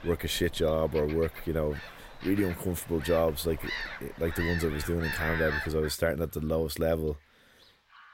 work a shit job or work, you know, really uncomfortable jobs, like like the ones I was doing in Canada because I was starting at the lowest level